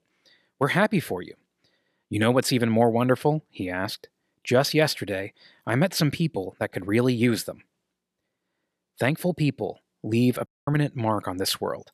We're happy for you. You know what's even more wonderful? He asked. Just yesterday, I met some people that could really use them. Thankful people leave a permanent mark on this world.